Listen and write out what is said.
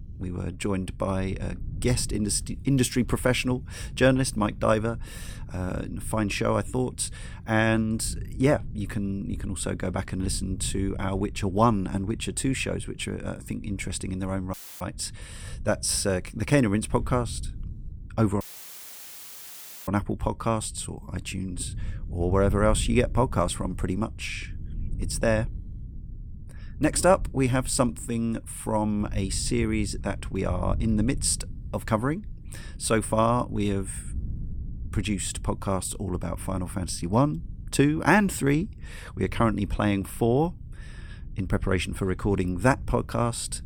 We were joined by a Guest industry, industry professional journalist Mike Diver, uh, fine show I thought, and yeah, you can you can also go back and listen to our Witcher one and Witcher two shows, which are uh, I think interesting in their own rights. That's uh, the Cana Rince podcast over on Apple Podcasts or iTunes or wherever else you get podcasts from. Pretty much, it's there. Next up, we have something from a series that we are in the midst of covering. So far, we have produced podcasts all about Final Fantasy One, Two, II, and Three. We are currently playing Four, in preparation for recording that podcast